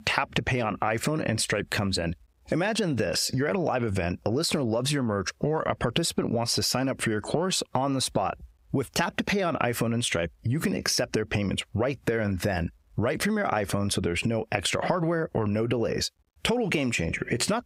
Tap to Pay on iPhone and Stripe comes in. Imagine this: you're at a live event, a listener loves your merch, or a participant wants to sign up for your course on the spot. With Tap to Pay on iPhone and Stripe, you can accept their payments right there and then, right from your iPhone, so there's no extra hardware or no delays. Total game changer. It's not